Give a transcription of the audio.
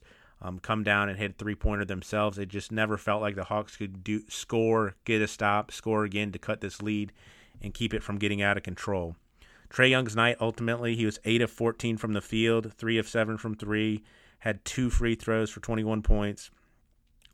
um come down and hit three pointer themselves. It just never felt like the Hawks could do score, get a stop, score again to cut this lead and keep it from getting out of control. Trey Young's night ultimately, he was eight of fourteen from the field, three of seven from three, had two free throws for twenty one points,